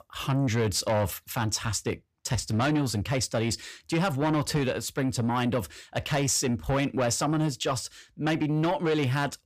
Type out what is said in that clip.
hundreds of fantastic Testimonials and case studies. Do you have one or two that spring to mind of a case in point where someone has just maybe not really had